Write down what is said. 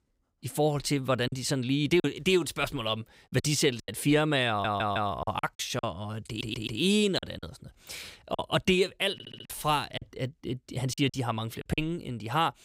i forhold til, hvordan de sådan lige... Det er jo, det er jo et spørgsmål om, hvad de sælger til at firma og aktier og det ene og det andet og sådan noget. Og, og det er alt fra, at, at, at, at han siger, at de har mange flere penge, end de har,